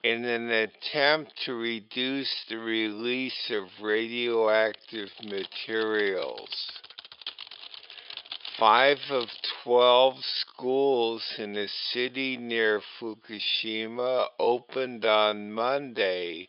in an attempt to reduce the release of radioactive materials. Five of 12 schools in a city near Fukushima opened on Monday,